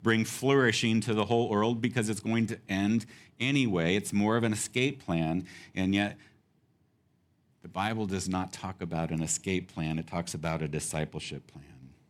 bring flourishing to the whole world because it's going to end. Anyway, it's more of an escape plan, and yet the Bible does not talk about an escape plan. It talks about a discipleship plan.